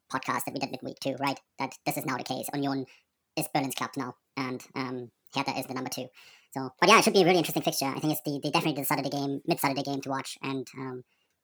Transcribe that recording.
podcast that we did midweek too. Right, that this is now the case. Union is Berlin's club now and um, Hertha is the number 2 so but yeah it should be a really interesting fixture i think it's the the definitely the saturday game mid saturday game to watch and um,